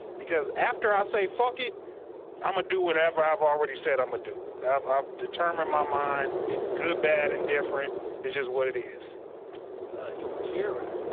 Because after I say fuck it, I'm gonna do whatever I've already said I'm gonna do. I've, I've determined my mind. Yeah. Good, bad, indifferent. It's just what it is. Uh you wanna share or that's